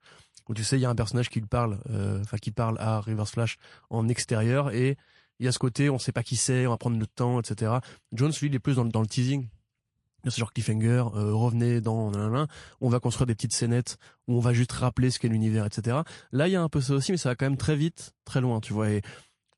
où tu sais il y a un personnage qui parle, euh, qui parle à Reverse Flash en extérieur et il y a ce côté, on ne sait pas qui c'est, on va prendre le temps, etc. Jones, lui, il est plus dans, dans le teasing. C'est genre Cliffhanger, euh, revenez dans... Nan, nan, nan, on va construire des petites scénettes où on va juste rappeler ce qu'est l'univers, etc. Là, il y a un peu ça aussi, mais ça va quand même très vite, très loin, tu vois.